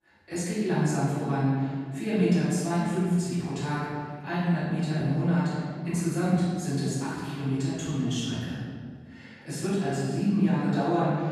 Es geht langsam voran. 4,52 Meter pro Tag, 100 Meter im Monat. Insgesamt sind es acht Kilometer Tunnelstrecke. Es wird also sieben Jahre dauern,